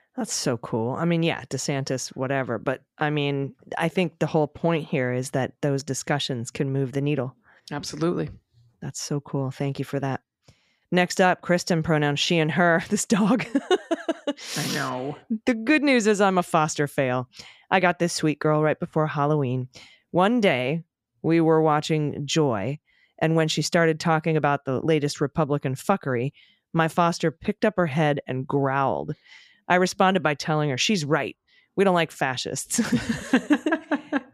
That's so cool. I mean, yeah, DeSantis, whatever. But I mean, I think the whole point here is that those discussions can move the needle. Absolutely. That's so cool. Thank you for that. Next up, Kristen, pronouns she and her, this dog. I know. The good news is, I'm a foster fail. I got this sweet girl right before Halloween. One day, we were watching Joy. And when she started talking about the latest Republican fuckery, my foster picked up her head and growled i responded by telling her she's right we don't like fascists